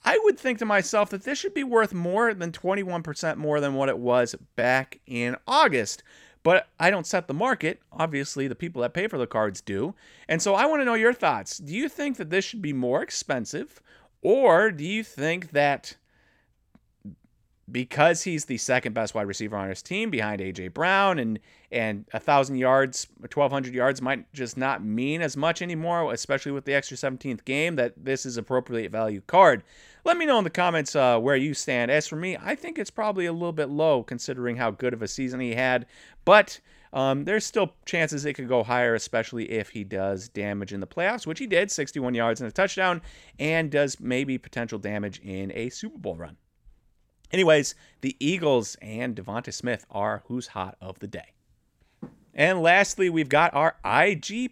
I would think to myself that this should be worth more than 21% more than what it was back in August, but I don't set the market. Obviously, the people that pay for the cards do, and so I want to know your thoughts. Do you think that this should be more expensive, or do you think that because he's the second best wide receiver on his team behind AJ Brown, and and thousand yards, 1,200 yards might just not mean as much anymore, especially with the extra 17th game that this is appropriate value card. Let me know in the comments uh, where you stand. As for me, I think it's probably a little bit low, considering how good of a season he had. But um, there's still chances it could go higher, especially if he does damage in the playoffs, which he did—61 yards and a touchdown—and does maybe potential damage in a Super Bowl run. Anyways, the Eagles and Devonte Smith are who's hot of the day. And lastly, we've got our IG